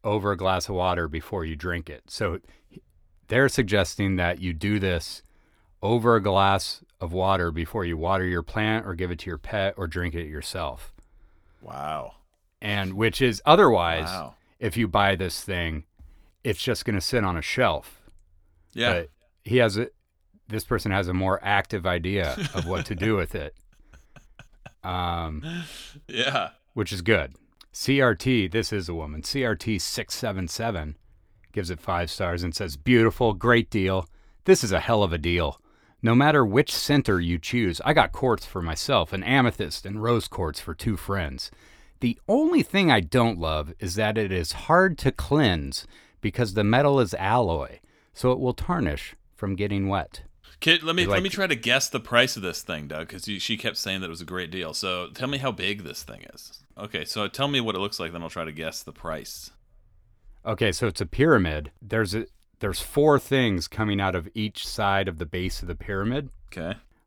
over a glass of water before you drink it. So they're suggesting that you do this over a glass of water before you water your plant or give it to your pet or drink it yourself. Wow. And which is otherwise wow. if you buy this thing, it's just going to sit on a shelf. Yeah. But he has a this person has a more active idea of what to do with it. Um yeah, which is good. CRT this is a woman. CRT 677 gives it 5 stars and says beautiful, great deal. This is a hell of a deal. No matter which center you choose, I got quartz for myself, an amethyst and rose quartz for two friends. The only thing I don't love is that it is hard to cleanse because the metal is alloy, so it will tarnish from getting wet. Okay, let me you let like me th- try to guess the price of this thing, Doug, because she kept saying that it was a great deal. So tell me how big this thing is. Okay, so tell me what it looks like, then I'll try to guess the price. Okay, so it's a pyramid. There's a. There's four things coming out of each side of the base of the pyramid.